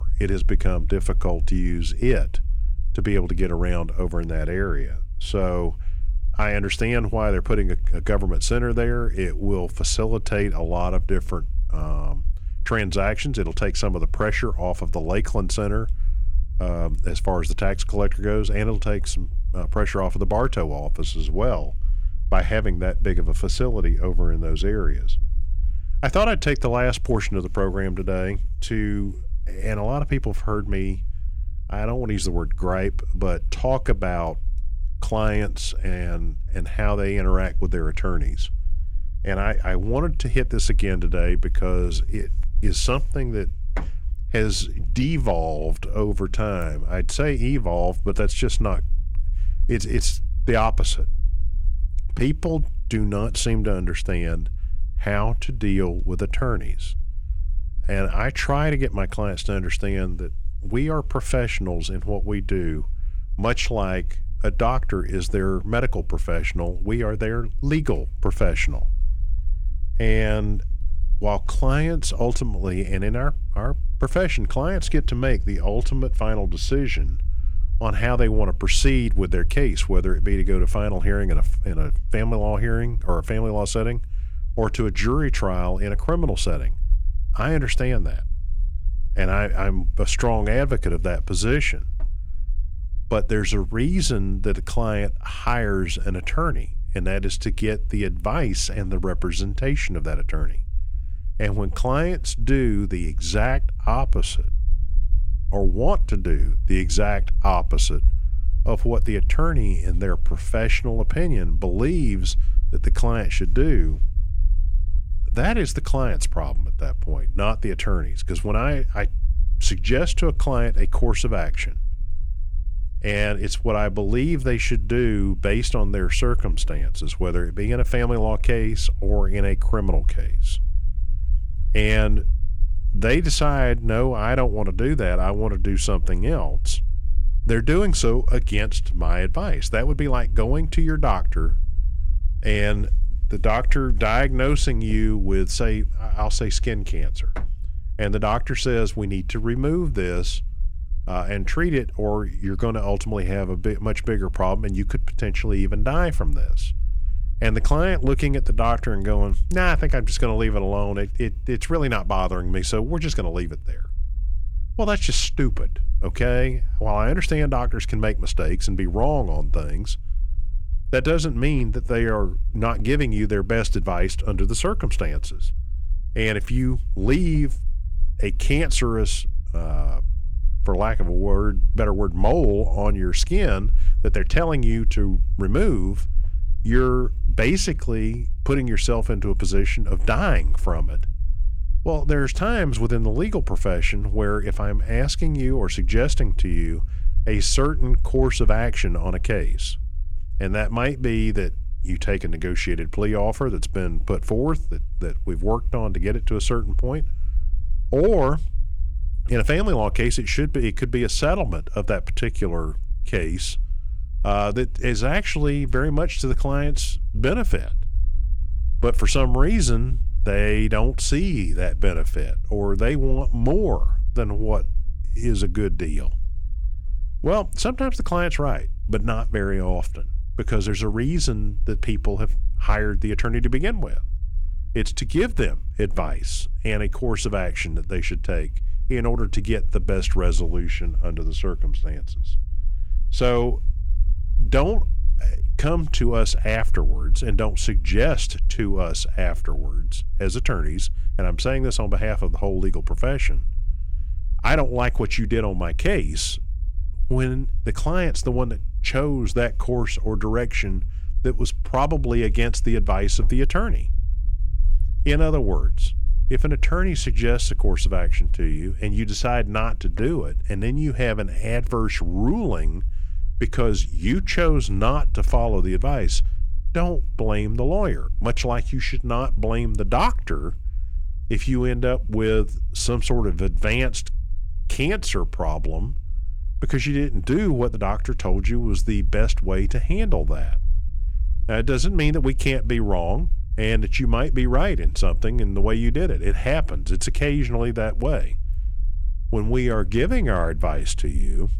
it has become difficult to use it to be able to get around over in that area. So I understand why they're putting a, a government center there. It will facilitate a lot of different um, – Transactions. It'll take some of the pressure off of the Lakeland Center uh, as far as the tax collector goes, and it'll take some uh, pressure off of the Bartow office as well by having that big of a facility over in those areas. I thought I'd take the last portion of the program today to, and a lot of people have heard me. I don't want to use the word gripe, but talk about clients and and how they interact with their attorneys. And I, I wanted to hit this again today because it is something that has devolved over time. I'd say evolved, but that's just not it's it's the opposite. People do not seem to understand how to deal with attorneys. And I try to get my clients to understand that we are professionals in what we do. Much like a doctor is their medical professional, we are their legal professional. And while clients ultimately, and in our, our profession, clients get to make the ultimate final decision on how they want to proceed with their case, whether it be to go to final hearing in a, in a family law hearing or a family law setting or to a jury trial in a criminal setting. i understand that. and I, i'm a strong advocate of that position. but there's a reason that a client hires an attorney, and that is to get the advice and the representation of that attorney. And when clients do the exact opposite or want to do the exact opposite of what the attorney, in their professional opinion, believes that the client should do, that is the client's problem at that point, not the attorney's. Because when I, I suggest to a client a course of action and it's what I believe they should do based on their circumstances, whether it be in a family law case or in a criminal case. And they decide, no, I don't want to do that. I want to do something else. They're doing so against my advice. That would be like going to your doctor and the doctor diagnosing you with, say, I'll say skin cancer. And the doctor says, we need to remove this uh, and treat it, or you're going to ultimately have a much bigger problem and you could potentially even die from this. And the client looking at the doctor and going, "Nah, I think I'm just going to leave it alone. It, it, it's really not bothering me. So we're just going to leave it there." Well, that's just stupid. Okay. While I understand doctors can make mistakes and be wrong on things, that doesn't mean that they are not giving you their best advice under the circumstances. And if you leave a cancerous, uh, for lack of a word, better word, mole on your skin that they're telling you to remove you're basically putting yourself into a position of dying from it. Well, there's times within the legal profession where if I'm asking you or suggesting to you a certain course of action on a case, and that might be that you take a negotiated plea offer that's been put forth that, that we've worked on to get it to a certain point, or in a family law case, it should be it could be a settlement of that particular case, uh, that is actually very much to the client's benefit. But for some reason, they don't see that benefit or they want more than what is a good deal. Well, sometimes the client's right, but not very often because there's a reason that people have hired the attorney to begin with. It's to give them advice and a course of action that they should take in order to get the best resolution under the circumstances. So, don't come to us afterwards and don't suggest to us afterwards as attorneys. And I'm saying this on behalf of the whole legal profession. I don't like what you did on my case when the client's the one that chose that course or direction that was probably against the advice of the attorney. In other words, if an attorney suggests a course of action to you and you decide not to do it, and then you have an adverse ruling. Because you chose not to follow the advice, don't blame the lawyer, much like you should not blame the doctor if you end up with some sort of advanced cancer problem because you didn't do what the doctor told you was the best way to handle that. That doesn't mean that we can't be wrong and that you might be right in something in the way you did it. It happens, it's occasionally that way. When we are giving our advice to you,